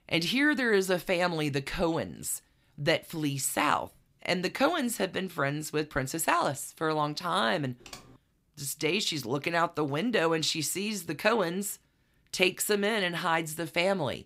And here there is a family, the Coens, that flee south and the cohens have been friends with princess alice for a long time and this day she's looking out the window and she sees the cohens takes them in and hides the family